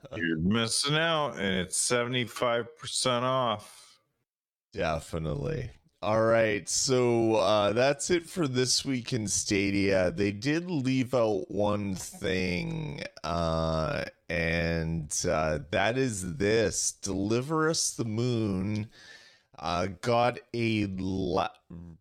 You're missing out, and it's seventy five percent off. Definitely. All right. So uh, that's it for this week in Stadia. They did leave out one thing, uh, and uh, that is this. Deliver Us the Moon uh, got a la-